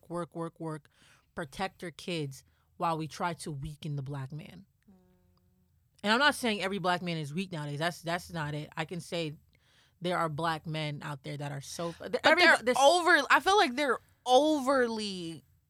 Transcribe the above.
work, work, work, protect her kids while we try to weaken the black man. And I'm not saying every black man is weak nowadays. That's that's not it. I can say there are black men out there that are so they're, but every, they're they're over this, I feel like they're overly